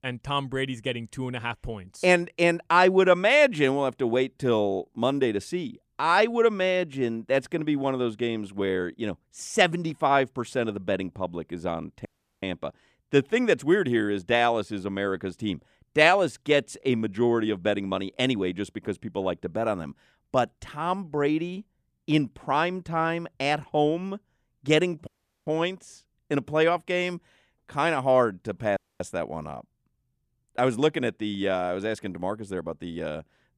and Tom Brady's getting two and a half points. And and I would imagine we'll have to wait till Monday to see. I would imagine that's going to be one of those games where, you know, 75% of the betting public is on Tampa. The thing that's weird here is Dallas is America's team. Dallas gets a majority of betting money anyway, just because people like to bet on them. But Tom Brady in prime time at home getting points in a playoff game. Kind of hard to pass that one up. I was looking at the, uh, I was asking Demarcus there about the uh,